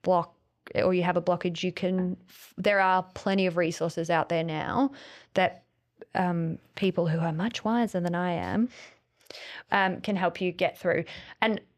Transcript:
block or you have a blockage, you can. There are plenty of resources out there now that um, people who are much wiser than I am um, can help you get through. And